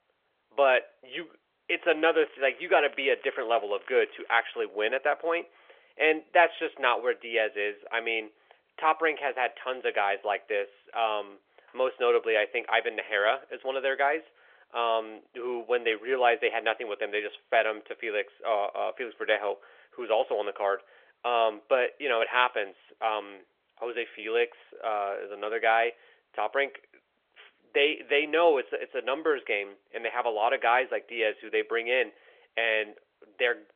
but you. It's another th- like you got to be a different level of good to actually win at that point, and that's just not where Diaz is. I mean, Top Rank has had tons of guys like this. Um, most notably, I think Ivan Nahera is one of their guys. Um, who, when they realized they had nothing with them, they just fed him to Felix uh, uh, Felix Verdejo, who's also on the card. Um, but you know, it happens. Um, Jose Felix uh, is another guy. Top Rank. They they know it's a, it's a numbers game and they have a lot of guys like Diaz who they bring in and they're